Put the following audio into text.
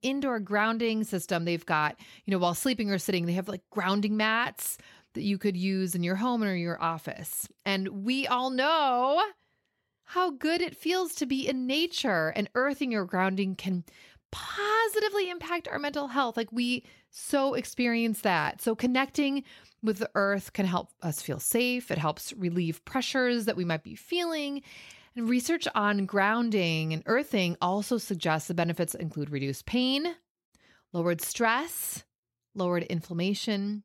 indoor grounding system. They've got, you know, while sleeping or sitting, they have like grounding mats that you could use in your home or your office. And we all know how good it feels to be in nature. And earthing your grounding can positively impact our mental health. Like, we so experience that. So, connecting with the earth can help us feel safe, it helps relieve pressures that we might be feeling and research on grounding and earthing also suggests the benefits include reduced pain, lowered stress, lowered inflammation.